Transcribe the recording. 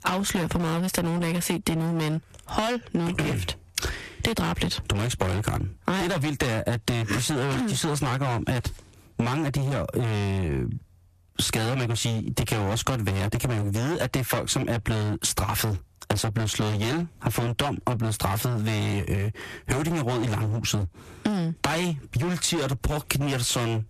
øh, afsløre for meget, hvis der er nogen, der ikke har set det nu men hold nu kæft. det er drabligt. Du må ikke spoile, kan det, der er vildt, det er, at de sidder, jo, de sidder og snakker om, at mange af de her øh, skader, man kan sige, det kan jo også godt være, det kan man jo ikke vide, at det er folk, som er blevet straffet. Altså er blevet slået ihjel, har fået en dom, og er blevet straffet ved øh, høvdingeråd i Langhuset. Mm. Dig, Jultir som